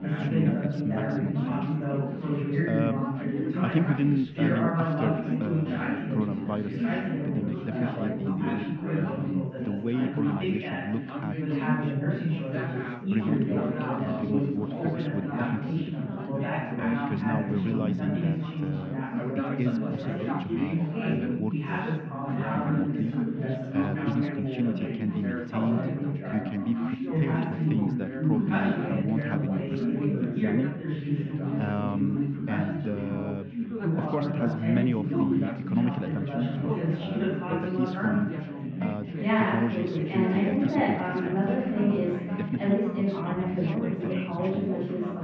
to its maximum potential. Uh, I think within, I mean, after uh, coronavirus uh, epidemic, definitely the the, um, the way organizations look at remote work and remote workforce would definitely be different, uh, because now we're realizing that uh, it is possible to have a workforce working remotely. Uh, business continuity can be maintained. You can be prepared for things that probably you won't have in your risk uh, planning. Um, and uh, of course, it has many of the economical advantages as well. Uh, but at least from uh, technology, security, IT security perspective, uh, definitely it puts organization in a better position